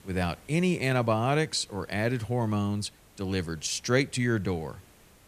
without any antibiotics or added hormones delivered straight to your door.